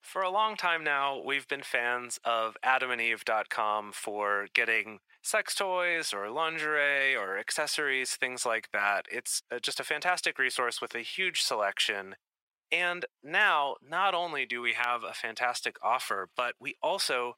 For a long time now, we've been fans of adamandeve.com for getting sex toys or lingerie or accessories, things like that. It's just a fantastic resource with a huge selection. And now, not only do we have a fantastic offer, but we also